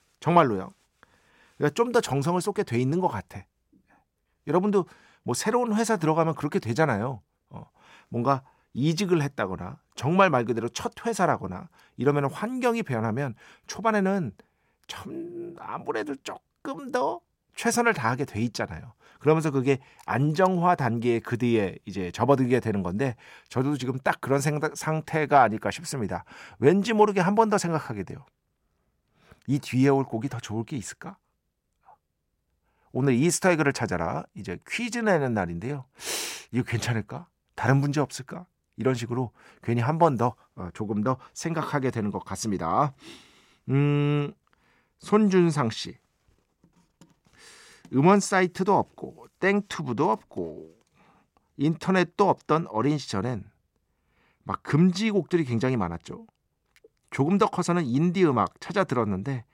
정말로요. 그러니까 좀더 정성을 쏟게 돼 있는 것 같아. 여러분도 뭐 새로운 회사 들어가면 그렇게 되잖아요. 어 뭔가 이직을 했다거나 정말 말 그대로 첫 회사라거나 이러면 환경이 변하면 초반에는 참 아무래도 조금 더 최선을 다하게 돼 있잖아요 그러면서 그게 안정화 단계에 그 뒤에 이제 접어들게 되는 건데 저도 지금 딱 그런 생각, 상태가 아닐까 싶습니다 왠지 모르게 한번더 생각하게 돼요 이 뒤에 올 곡이 더 좋을 게 있을까? 오늘 이스타에그를 찾아라 이제 퀴즈 내는 날인데요 이거 괜찮을까? 다른 문제 없을까? 이런 식으로 괜히 한번더 조금 더 생각하게 되는 것 같습니다 음... 손준상 씨, 음원 사이트도 없고 땡튜브도 없고 인터넷도 없던 어린 시절엔 막 금지곡들이 굉장히 많았죠. 조금 더 커서는 인디 음악 찾아 들었는데